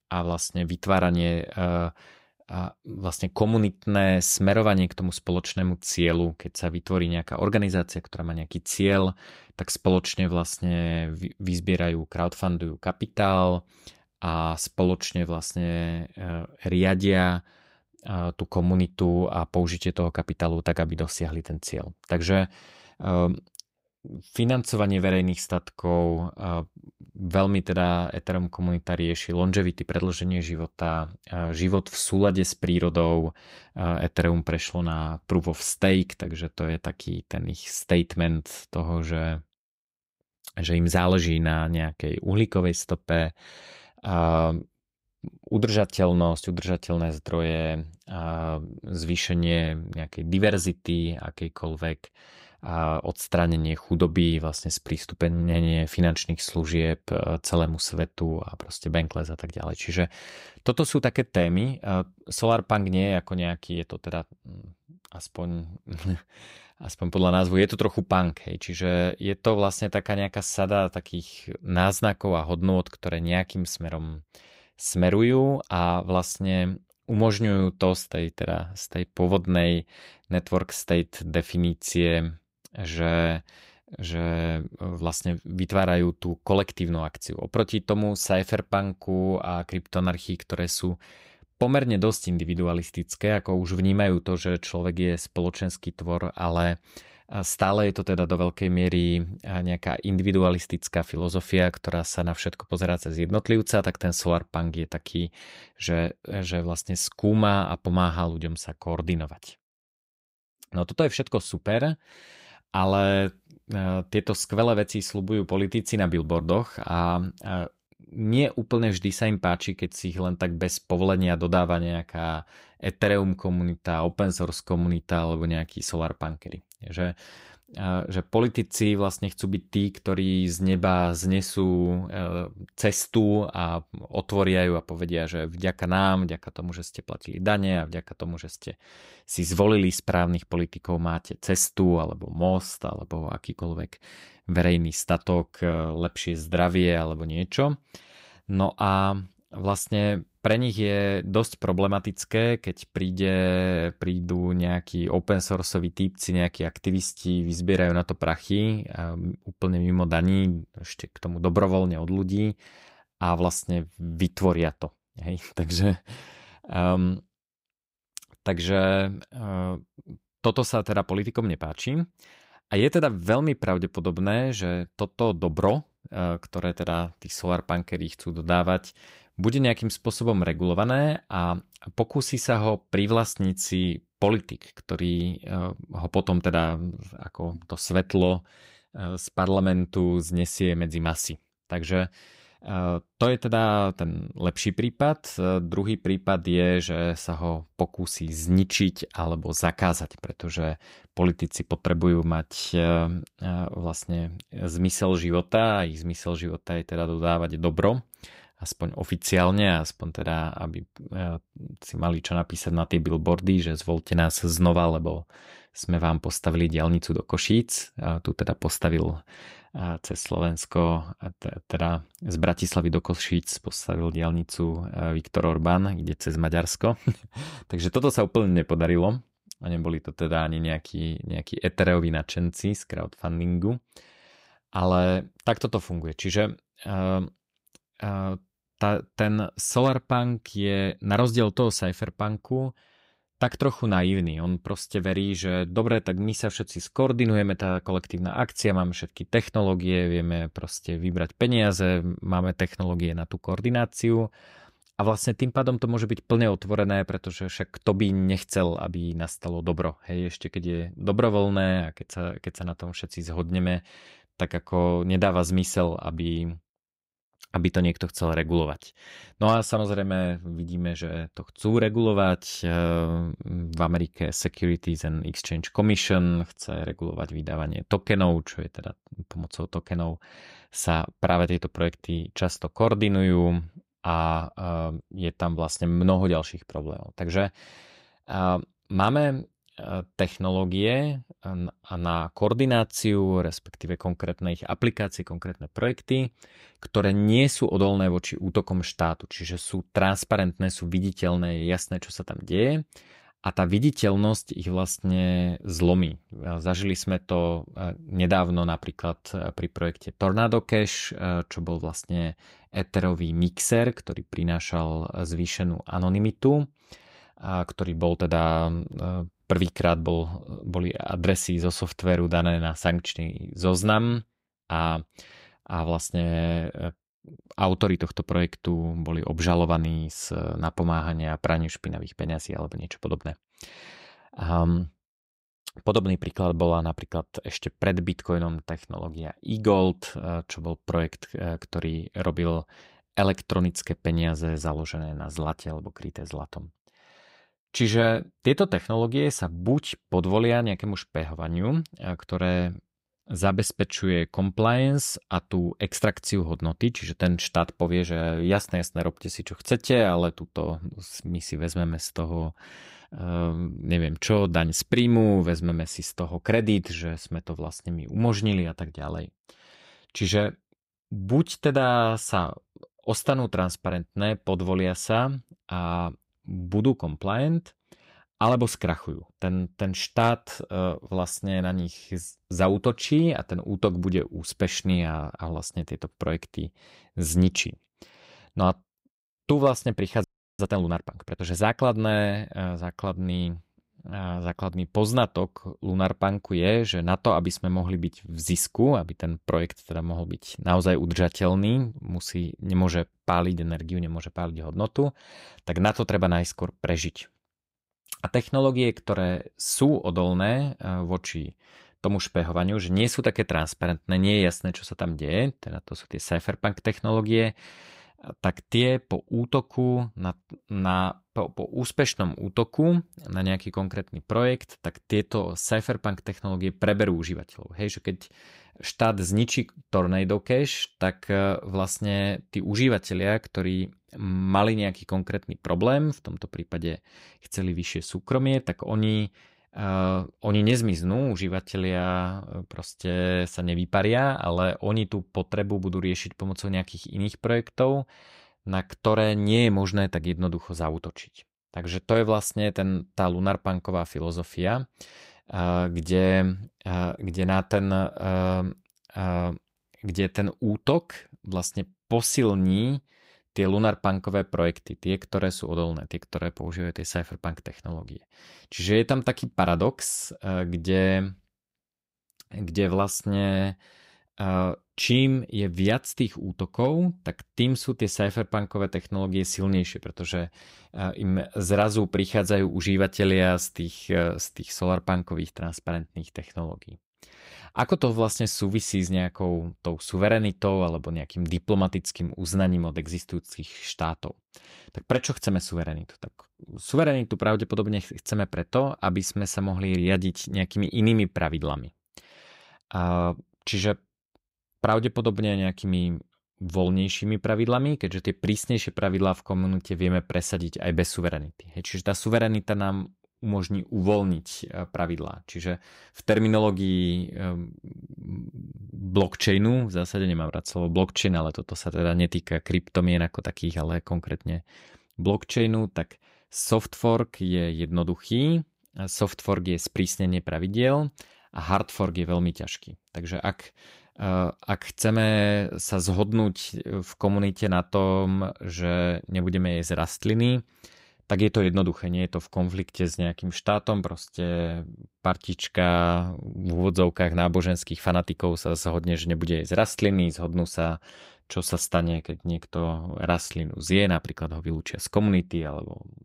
a vlastne vytváranie a vlastne komunitné smerovanie k tomu spoločnému cieľu, keď sa vytvorí nejaká organizácia, ktorá má nejaký cieľ, tak spoločne vlastne vyzbierajú, crowdfundujú kapitál a spoločne vlastne riadia tú komunitu a použitie toho kapitálu tak, aby dosiahli ten cieľ. Takže financovanie verejných statkov, veľmi teda Ethereum komunita rieši longevity, predlženie života, život v súlade s prírodou, Ethereum prešlo na proof of stake, takže to je taký ten ich statement toho, že, že im záleží na nejakej uhlíkovej stope, udržateľnosť, udržateľné zdroje, zvýšenie nejakej diverzity, akýkoľvek a odstránenie chudoby, vlastne sprístupenie finančných služieb celému svetu a proste bankless a tak ďalej. Čiže toto sú také témy. Solarpunk nie je ako nejaký, je to teda aspoň, aspoň podľa názvu, je to trochu punk. Hej. Čiže je to vlastne taká nejaká sada takých náznakov a hodnôt, ktoré nejakým smerom smerujú a vlastne umožňujú to z tej, teda, z tej pôvodnej network state definície že, že vlastne vytvárajú tú kolektívnu akciu oproti tomu cypherpunku a kryptonarchii ktoré sú pomerne dosť individualistické ako už vnímajú to, že človek je spoločenský tvor ale stále je to teda do veľkej miery nejaká individualistická filozofia ktorá sa na všetko pozerá cez jednotlivca tak ten solarpunk je taký, že, že vlastne skúma a pomáha ľuďom sa koordinovať no toto je všetko super ale tieto skvelé veci slúbujú politici na billboardoch a nie úplne vždy sa im páči, keď si ich len tak bez povolenia dodáva nejaká Ethereum komunita, Open Source komunita alebo nejaký Solar Pankery, že že politici vlastne chcú byť tí, ktorí z neba znesú cestu a otvoria ju a povedia, že vďaka nám, vďaka tomu, že ste platili dane a vďaka tomu, že ste si zvolili správnych politikov, máte cestu alebo most alebo akýkoľvek verejný statok, lepšie zdravie alebo niečo. No a vlastne pre nich je dosť problematické, keď príde, prídu nejakí open source typci, nejakí aktivisti, vyzbierajú na to prachy úplne mimo daní, ešte k tomu dobrovoľne od ľudí a vlastne vytvoria to. Hej? Takže, um, takže um, toto sa teda politikom nepáči. A je teda veľmi pravdepodobné, že toto dobro, ktoré teda tí solarpunkerí chcú dodávať, bude nejakým spôsobom regulované a pokúsi sa ho privlastniť si politik, ktorý ho potom teda ako to svetlo z parlamentu znesie medzi masy. Takže to je teda ten lepší prípad. Druhý prípad je, že sa ho pokúsí zničiť alebo zakázať, pretože politici potrebujú mať vlastne zmysel života a ich zmysel života je teda dodávať dobro aspoň oficiálne, aspoň teda, aby si mali čo napísať na tie billboardy, že zvolte nás znova, lebo sme vám postavili diálnicu do Košíc. Tu teda postavil cez Slovensko, teda z Bratislavy do Košíc postavil diálnicu Viktor Orbán, ide cez Maďarsko. Takže toto sa úplne nepodarilo a neboli to teda ani nejakí, nejakí etereoví nadšenci z crowdfundingu, ale takto to funguje. Čiže uh, uh, ta, ten solarpunk je na rozdiel toho cypherpunku tak trochu naivný. On proste verí, že dobre, tak my sa všetci skoordinujeme, tá kolektívna akcia, máme všetky technológie, vieme proste vybrať peniaze, máme technológie na tú koordináciu. A vlastne tým pádom to môže byť plne otvorené, pretože však kto by nechcel, aby nastalo dobro. Hej, ešte keď je dobrovoľné a keď sa, keď sa na tom všetci zhodneme, tak ako nedáva zmysel, aby aby to niekto chcel regulovať. No a samozrejme vidíme, že to chcú regulovať. V Amerike Securities and Exchange Commission chce regulovať vydávanie tokenov, čo je teda pomocou tokenov sa práve tieto projekty často koordinujú a je tam vlastne mnoho ďalších problémov. Takže máme technológie a na koordináciu, respektíve konkrétne ich aplikácie, konkrétne projekty, ktoré nie sú odolné voči útokom štátu, čiže sú transparentné, sú viditeľné, je jasné, čo sa tam deje a tá viditeľnosť ich vlastne zlomí. Zažili sme to nedávno napríklad pri projekte Tornado Cash, čo bol vlastne Etherový mixer, ktorý prinášal zvýšenú anonymitu, ktorý bol teda Prvýkrát bol, boli adresy zo softvéru dané na sankčný zoznam a, a vlastne autory tohto projektu boli obžalovaní z napomáhania praniu špinavých peniazí alebo niečo podobné. Podobný príklad bola napríklad ešte pred Bitcoinom technológia eGold, čo bol projekt, ktorý robil elektronické peniaze založené na zlate alebo kryté zlatom. Čiže tieto technológie sa buď podvolia nejakému špehovaniu, ktoré zabezpečuje compliance a tú extrakciu hodnoty, čiže ten štát povie, že jasné, jasné, robte si čo chcete, ale túto my si vezmeme z toho neviem čo, daň z príjmu, vezmeme si z toho kredit, že sme to vlastne my umožnili a tak ďalej. Čiže buď teda sa ostanú transparentné, podvolia sa a budú compliant, alebo skrachujú. Ten, ten, štát vlastne na nich zautočí a ten útok bude úspešný a, a, vlastne tieto projekty zničí. No a tu vlastne prichádza ten Lunar Punk, pretože základné, základný, základný, poznatok Lunar Punku je, že na to, aby sme mohli byť v zisku, aby ten projekt teda mohol byť naozaj udržateľný, musí, nemôže páliť energiu, nemôže páliť hodnotu, tak na to treba najskôr prežiť. A technológie, ktoré sú odolné voči tomu špehovaniu, že nie sú také transparentné, nie je jasné, čo sa tam deje, teda to sú tie cypherpunk technológie, tak tie po útoku na, na po úspešnom útoku na nejaký konkrétny projekt tak tieto cypherpunk technológie preberú užívateľov Hej, že keď štát zničí tornado cash tak vlastne tí užívateľia ktorí mali nejaký konkrétny problém v tomto prípade chceli vyššie súkromie tak oni, uh, oni nezmiznú užívateľia proste sa nevyparia ale oni tú potrebu budú riešiť pomocou nejakých iných projektov na ktoré nie je možné tak jednoducho zautočiť. Takže to je vlastne ten, tá lunarpanková filozofia, kde, kde, na ten, kde, ten, útok vlastne posilní tie lunarpankové projekty, tie, ktoré sú odolné, tie, ktoré používajú tie cypherpunk technológie. Čiže je tam taký paradox, kde, kde vlastne čím je viac tých útokov, tak tým sú tie cypherpunkové technológie silnejšie, pretože im zrazu prichádzajú užívateľia z tých, z tých solarpunkových transparentných technológií. Ako to vlastne súvisí s nejakou tou suverenitou alebo nejakým diplomatickým uznaním od existujúcich štátov? Tak prečo chceme suverenitu? Tak suverenitu pravdepodobne chceme preto, aby sme sa mohli riadiť nejakými inými pravidlami. Čiže pravdepodobne nejakými voľnejšími pravidlami, keďže tie prísnejšie pravidlá v komunite vieme presadiť aj bez suverenity. Hej, čiže tá suverenita nám umožní uvoľniť pravidlá. Čiže v terminológii blockchainu, v zásade nemám rád slovo blockchain, ale toto sa teda netýka kryptomien ako takých, ale konkrétne blockchainu, tak soft fork je jednoduchý, soft fork je sprísnenie pravidiel a hard fork je veľmi ťažký. Takže ak ak chceme sa zhodnúť v komunite na tom, že nebudeme jesť rastliny, tak je to jednoduché, nie je to v konflikte s nejakým štátom, proste partička v úvodzovkách náboženských fanatikov sa zhodne, že nebude jesť rastliny, zhodnú sa, čo sa stane, keď niekto rastlinu zje, napríklad ho vylúčia z komunity, alebo